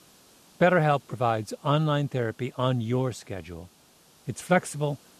BetterHelp provides online therapy on your schedule. It's flexible,